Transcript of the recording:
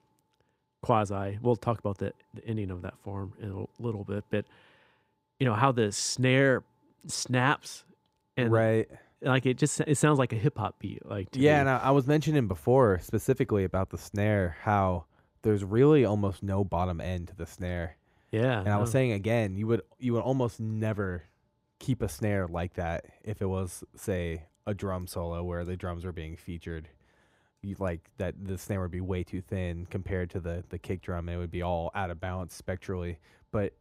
quasi we'll talk about the, the ending of that form in a little bit but you know how the snare snaps and, right and like it just it sounds like a hip-hop beat like to yeah really. and I, I was mentioning before specifically about the snare how there's really almost no bottom end to the snare yeah and no. i was saying again you would you would almost never keep a snare like that if it was say a drum solo where the drums are being featured you like that the snare would be way too thin compared to the the kick drum it would be all out of balance spectrally but